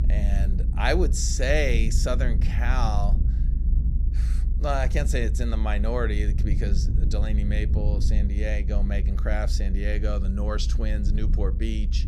And I would say Southern Cal, well, I can't say it's in the minority because Delaney Maple, San Diego, Megan Craft, San Diego, the Norse Twins, Newport Beach.